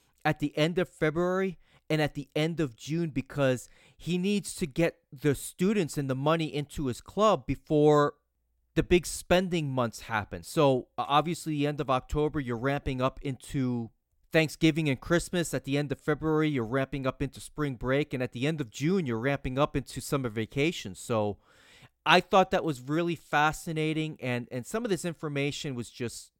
at the end of February, and at the end of June, because he needs to get the students and the money into his club before the big spending months happen. So obviously the end of October you're ramping up into thanksgiving and christmas at the end of february you're ramping up into spring break and at the end of june you're ramping up into summer vacation so i thought that was really fascinating and, and some of this information was just